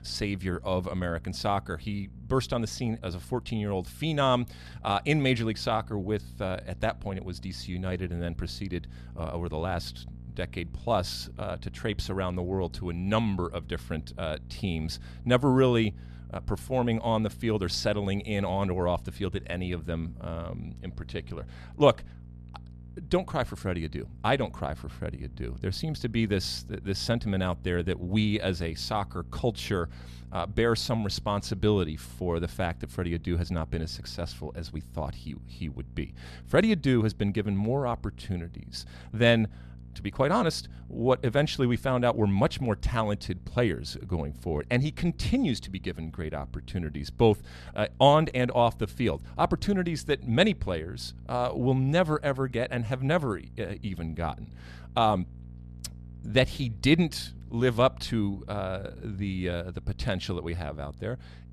Savior of American soccer. He burst on the scene as a fourteen-year-old phenom uh, in Major League Soccer with, uh, at that point, it was DC United, and then proceeded uh, over the last decade plus uh, to traipse around the world to a number of different uh, teams. Never really uh, performing on the field or settling in on or off the field at any of them um, in particular. Look don't cry for freddie adu i don't cry for freddie adu there seems to be this this sentiment out there that we as a soccer culture uh, bear some responsibility for the fact that freddie adu has not been as successful as we thought he he would be freddie adu has been given more opportunities than to be quite honest, what eventually we found out were much more talented players going forward, and he continues to be given great opportunities both uh, on and off the field opportunities that many players uh, will never ever get and have never e- even gotten um, that he didn't live up to uh, the uh, the potential that we have out there